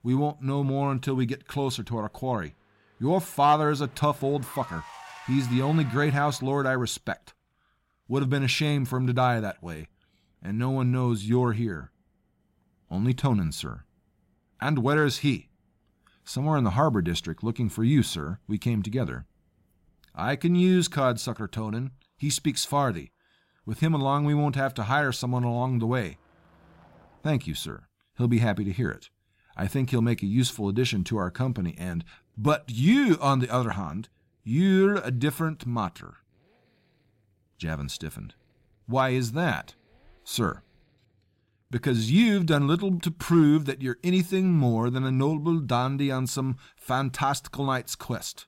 We won't know more until we get closer to our quarry. Your father is a tough old fucker. He's the only great house lord I respect. Would have been a shame for him to die that way. And no one knows you're here. Only Tonin, sir. And where is he? Somewhere in the harbour district, looking for you, sir. We came together. I can use codsucker Tonin. He speaks farthy. With him along, we won't have to hire someone along the way. Thank you, sir. He'll be happy to hear it. I think he'll make a useful addition to our company, and but you, on the other hand, you're a different mater. Javin stiffened. Why is that, sir? Because you've done little to prove that you're anything more than a noble dandy on some fantastical knight's quest.